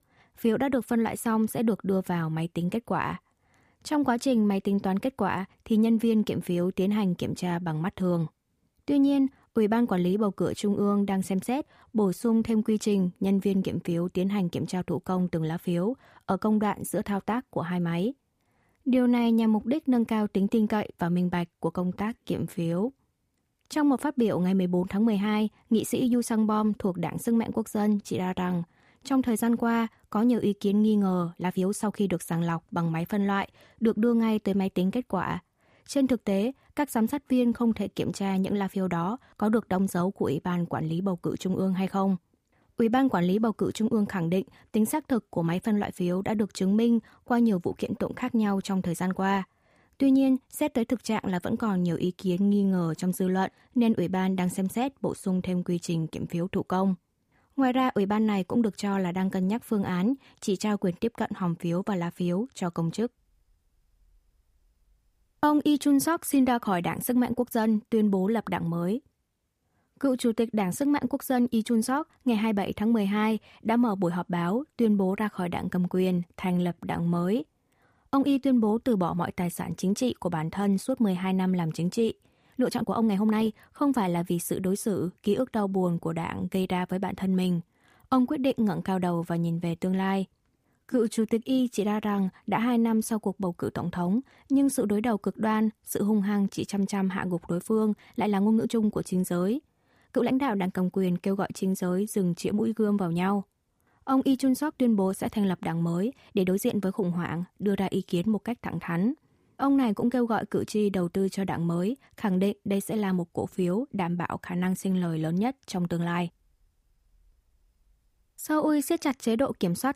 phiếu đã được phân loại xong sẽ được đưa vào máy tính kết quả. Trong quá trình máy tính toán kết quả thì nhân viên kiểm phiếu tiến hành kiểm tra bằng mắt thường. Tuy nhiên, Ủy ban Quản lý Bầu cử Trung ương đang xem xét bổ sung thêm quy trình nhân viên kiểm phiếu tiến hành kiểm tra thủ công từng lá phiếu ở công đoạn giữa thao tác của hai máy. Điều này nhằm mục đích nâng cao tính tin cậy và minh bạch của công tác kiểm phiếu. Trong một phát biểu ngày 14 tháng 12, nghị sĩ Yu Sang Bom thuộc Đảng Sưng Mạng Quốc Dân chỉ ra rằng trong thời gian qua, có nhiều ý kiến nghi ngờ lá phiếu sau khi được sàng lọc bằng máy phân loại được đưa ngay tới máy tính kết quả. Trên thực tế, các giám sát viên không thể kiểm tra những lá phiếu đó có được đóng dấu của Ủy ban Quản lý Bầu cử Trung ương hay không. Ủy ban Quản lý Bầu cử Trung ương khẳng định tính xác thực của máy phân loại phiếu đã được chứng minh qua nhiều vụ kiện tụng khác nhau trong thời gian qua. Tuy nhiên, xét tới thực trạng là vẫn còn nhiều ý kiến nghi ngờ trong dư luận nên Ủy ban đang xem xét bổ sung thêm quy trình kiểm phiếu thủ công. Ngoài ra, ủy ban này cũng được cho là đang cân nhắc phương án chỉ trao quyền tiếp cận hòm phiếu và lá phiếu cho công chức. Ông Y Chun Sok xin ra khỏi Đảng Sức mạnh Quốc dân tuyên bố lập đảng mới. Cựu Chủ tịch Đảng Sức mạnh Quốc dân Y Chun Sok ngày 27 tháng 12 đã mở buổi họp báo tuyên bố ra khỏi đảng cầm quyền, thành lập đảng mới. Ông Y tuyên bố từ bỏ mọi tài sản chính trị của bản thân suốt 12 năm làm chính trị, Lựa chọn của ông ngày hôm nay không phải là vì sự đối xử, ký ức đau buồn của đảng gây ra với bản thân mình. Ông quyết định ngẩng cao đầu và nhìn về tương lai. Cựu chủ tịch Y chỉ ra rằng đã hai năm sau cuộc bầu cử tổng thống, nhưng sự đối đầu cực đoan, sự hung hăng chỉ chăm chăm hạ gục đối phương lại là ngôn ngữ chung của chính giới. Cựu lãnh đạo đảng cầm quyền kêu gọi chính giới dừng chĩa mũi gươm vào nhau. Ông Y Chun Sok tuyên bố sẽ thành lập đảng mới để đối diện với khủng hoảng, đưa ra ý kiến một cách thẳng thắn. Ông này cũng kêu gọi cử tri đầu tư cho đảng mới, khẳng định đây sẽ là một cổ phiếu đảm bảo khả năng sinh lời lớn nhất trong tương lai. Sau Uy siết chặt chế độ kiểm soát